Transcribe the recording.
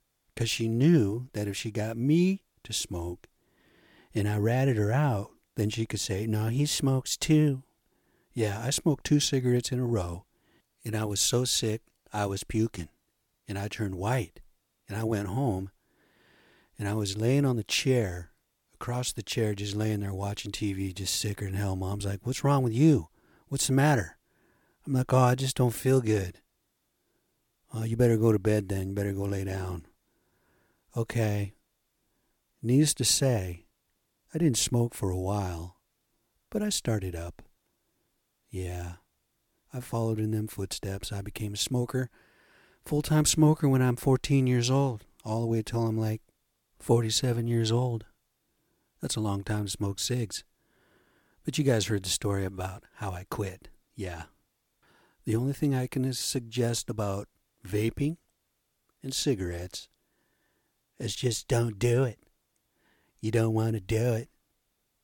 cause she knew that if she got me to smoke, and I ratted her out, then she could say, "Now nah, he smokes too." Yeah, I smoked two cigarettes in a row, and I was so sick I was puking, and I turned white, and I went home, and I was laying on the chair cross the chair just laying there watching TV just sicker than hell mom's like what's wrong with you what's the matter I'm like oh I just don't feel good oh you better go to bed then you better go lay down okay needless to say I didn't smoke for a while but I started up yeah I followed in them footsteps I became a smoker full time smoker when I'm 14 years old all the way till I'm like 47 years old that's a long time to smoke cigs. But you guys heard the story about how I quit. Yeah. The only thing I can suggest about vaping and cigarettes is just don't do it. You don't want to do it.